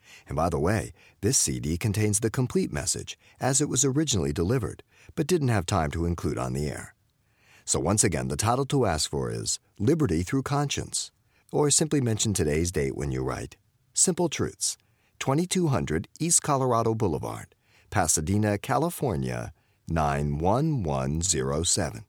And by the way, this CD contains the complete message as it was originally delivered, but didn't have time to include on the air. So once again, the title to ask for is Liberty Through Conscience or simply mention today's date when you write. Simple Truths, 2200 East Colorado Boulevard, Pasadena, California 91107.